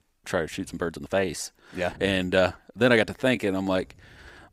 try to shoot some birds in the face yeah and uh, then i got to thinking i'm like